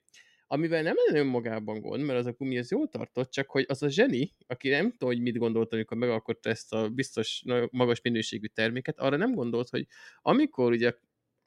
Amivel nem lenne önmagában gond, mert az a gumi az jól tartott, csak hogy az a zseni, aki nem tud, hogy mit gondolta, amikor megalkotta ezt a biztos magas minőségű terméket, arra nem gondolt, hogy amikor ugye